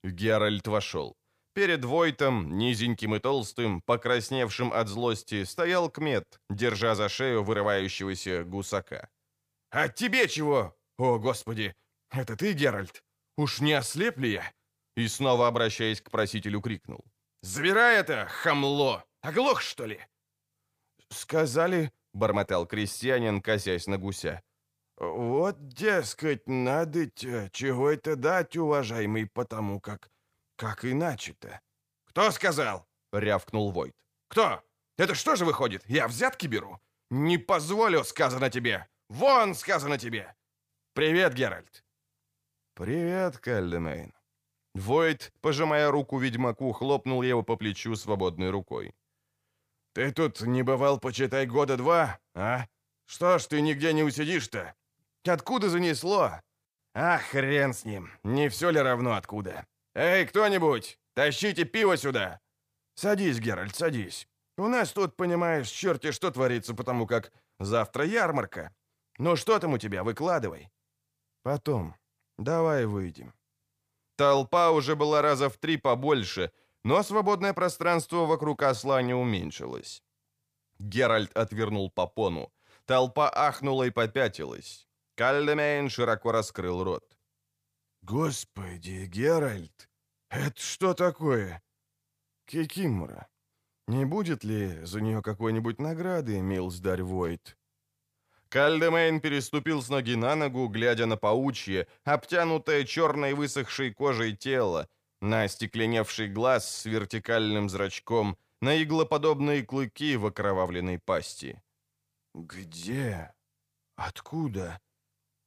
Геральт вошел. Перед Войтом, низеньким и толстым, покрасневшим от злости, стоял Кмет, держа за шею вырывающегося гусака. «А тебе чего? О, Господи! Это ты, Геральт? Уж не ослеп ли я?» И снова, обращаясь к просителю, крикнул. «Звера это, хамло! Оглох, что ли?» «Сказали», — бормотал крестьянин, косясь на гуся. «Вот, дескать, надо тебе чего-то дать, уважаемый, потому как... как иначе-то?» «Кто сказал?» — рявкнул Войт. «Кто? Это что же выходит? Я взятки беру?» «Не позволю, сказано тебе! Вон, сказано тебе!» «Привет, Геральт!» «Привет, Кальдемейн!» Войт, пожимая руку ведьмаку, хлопнул его по плечу свободной рукой. «Ты тут не бывал, почитай, года два, а? Что ж ты нигде не усидишь-то?» Откуда занесло? А хрен с ним. Не все ли равно откуда? Эй, кто-нибудь, тащите пиво сюда. Садись, Геральт, садись. У нас тут, понимаешь, черти что творится, потому как завтра ярмарка. Ну что там у тебя, выкладывай. Потом. Давай выйдем. Толпа уже была раза в три побольше, но свободное пространство вокруг осла не уменьшилось. Геральт отвернул попону. Толпа ахнула и попятилась. Кальдемейн широко раскрыл рот. «Господи, Геральт, это что такое?» Кекимра. не будет ли за нее какой-нибудь награды, милсдарь Войт?» Кальдемейн переступил с ноги на ногу, глядя на паучье, обтянутое черной высохшей кожей тело, на остекленевший глаз с вертикальным зрачком, на иглоподобные клыки в окровавленной пасти. «Где? Откуда?»